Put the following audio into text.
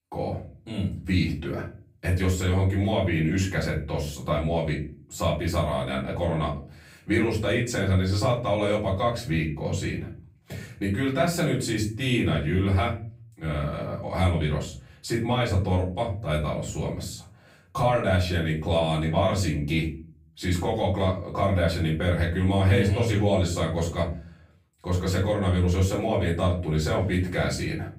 mm. viihtyä. Että jos se johonkin muoviin yskäset tuossa, tai muovi saa pisaraa koronavirusta itseensä, niin se saattaa olla jopa kaksi viikkoa siinä. Niin kyllä tässä nyt siis Tiina Jylhä hän on virossa. Sitten Maisa Torppa taitaa olla Suomessa. Kardashianin klaani varsinkin. Siis koko Kardashianin perhe. Kyllä mä oon heistä mm-hmm. tosi huolissaan, koska, koska se koronavirus, jos se muoviin tarttuu, niin se on pitkään siinä.